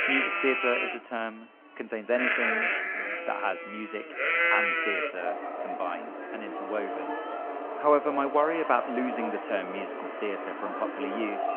music theater is a term contains anything that has music and theater combined and interwoven however my worry about losing the term musical theater from popular use